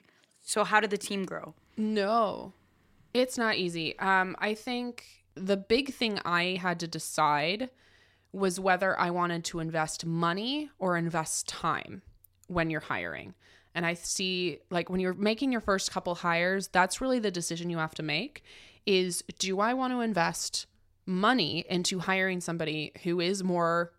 So, how did the team grow? No, it's not easy. Um, I think the big thing I had to decide was whether I wanted to invest money or invest time when you're hiring. And I see like when you're making your first couple hires, that's really the decision you have to make is do I want to invest money into hiring somebody who is more